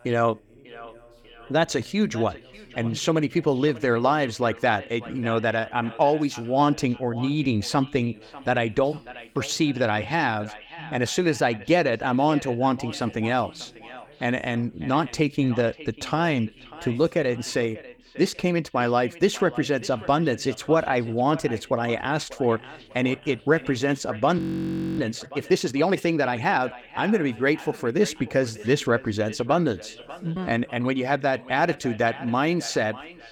you know that's a huge one and so many people live their lives like that it, you know that I, i'm always wanting or needing something that i don't perceive that i have and as soon as I get it, I'm on to wanting something else. And and not taking the, the time to look at it and say, this came into my life, this represents abundance. It's what I wanted, it's what I asked for. And it it represents abundance. If this is the only thing that I have, I'm going to be grateful for this because this represents abundance. Mm-hmm. And, and when you have that attitude, that mindset,